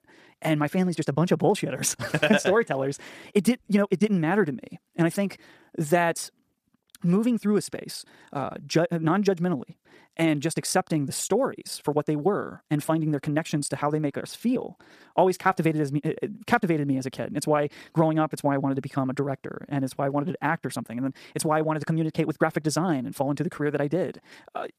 and my family's just a bunch of bullshitters and storytellers. It did, you know. It didn't matter to me, and I think that moving through a space uh, ju- non-judgmentally and just accepting the stories for what they were, and finding their connections to how they make us feel always captivated as me, captivated me as a kid it's why growing up it's why i wanted to become a director and it's why i wanted to act or something and then it's why i wanted to communicate with graphic design and fall into the career that i did uh,